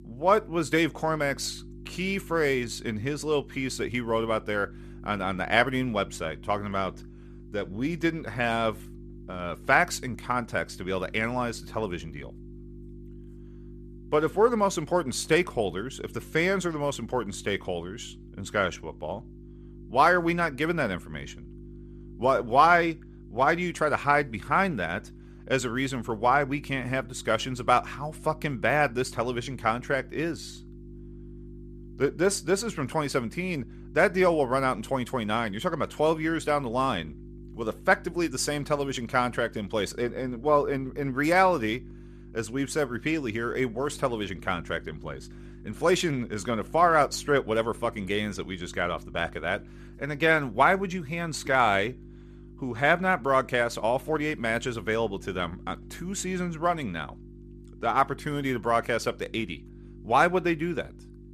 what was Dave Cormack's key phrase in his little piece that he wrote about there on on the Aberdeen website, talking about that we didn't have uh, facts and context to be able to analyze the television deal. But if we're the most important stakeholders, if the fans are the most important stakeholders in Scottish football, why are we not given that information? Why Why, why do you try to hide behind that as a reason for why we can't have discussions about how fucking bad this television contract is? This, this is from 2017. That deal will run out in 2029. You're talking about 12 years down the line with effectively the same television contract in place. And, and well, in, in reality, as we've said repeatedly here, a worse television contract in place. Inflation is going to far outstrip whatever fucking gains that we just got off the back of that. And again, why would you hand Sky, who have not broadcast all 48 matches available to them two seasons running now, the opportunity to broadcast up to 80? Why would they do that?